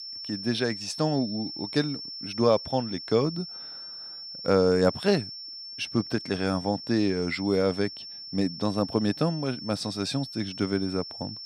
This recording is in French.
qui est déjà existant, au, auquel je dois apprendre les codes. Euh, et après, je peux peut-être les réinventer, jouer avec. Mais dans un premier temps, moi, ma sensation, c'était que je devais les apprendre.